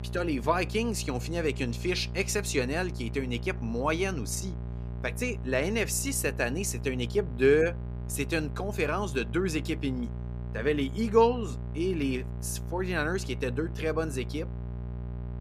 Puis tu as les Vikings qui ont fini avec une fiche exceptionnelle, qui était une équipe moyenne aussi. Fait tu sais, la NFC cette année, c'était une équipe de. C'était une conférence de deux équipes et ennemies. avais les Eagles et les 49ers qui étaient deux très bonnes équipes.